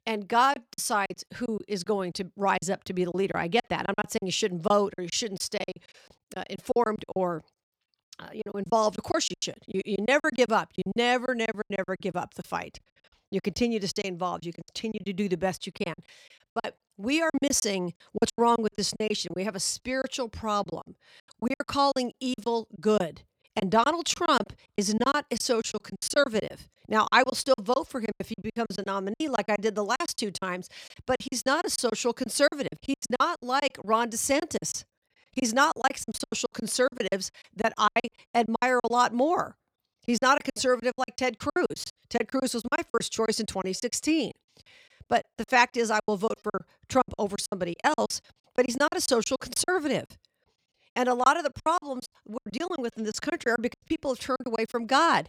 and god decides who is going to rise up to be the leader i get that i'm not saying you shouldn't vote or you shouldn't stay uh, informed or uh, you know involved of course you should you, you never give up you never never never give up the fight you continue to stay involved. You continue to do the best you can. But we are missing what's wrong with this nation. We have a spiritual problem. We are calling evil good. And Donald Trump is not a social conservative. Now, I will still vote for him if he becomes a nominee, like I did the last two times, but he's not a social conservative. He's not like Ron DeSantis. He's not like some social conservatives that I admire a lot more. He's not a conservative like Ted Cruz. Ted Cruz was my first choice in 2016. But the fact is, I will vote for Trump over somebody else, but he's not a social conservative. And a lot of the problems we're dealing with in this country are because people have turned away from God